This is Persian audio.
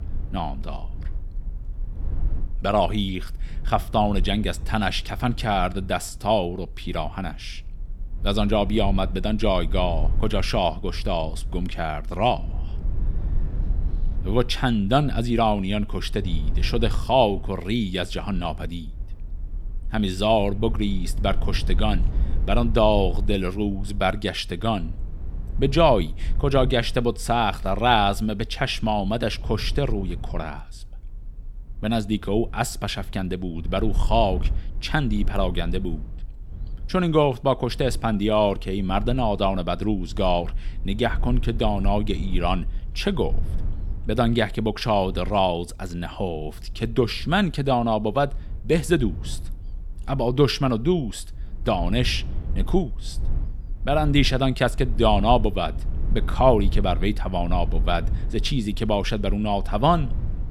نامدار براهیخت خفتان جنگ از تنش کفن کرد دستار و پیراهنش و از آنجا بیامد بدن جایگاه کجا شاه گشتاس گم کرد راه و چندان از ایرانیان کشته دید شده خاک و ری از جهان ناپدی همی زار بگریست بر کشتگان بر آن داغ دل روز برگشتگان به جای کجا گشته بود سخت و رزم به چشم آمدش کشته روی کرزم به نزدیک او اسپش افکنده بود بر او خاک چندی پراگنده بود چون این گفت با کشته اسپندیار که ای مرد نادان بدروزگار روزگار نگه کن که دانای ایران چه گفت؟ بدانگه که بکشاد راز از نهفت که دشمن که دانا بود بهز دوست ابا دشمن و دوست دانش نکوست بر اندیشدان کس که دانا بود به کاری که بر وی توانا بود ز چیزی که باشد بر او ناتوان